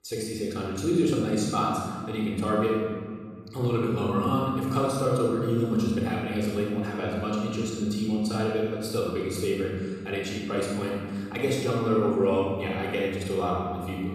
so these are some nice spots that you can target a little bit lower on if Cuz starts over Elam, which has been happening as of late, won't have as much interest in the T1 side of it, but still the biggest favorite at a cheap price point. I guess jungler overall, yeah, I get interest to a lot of them. If you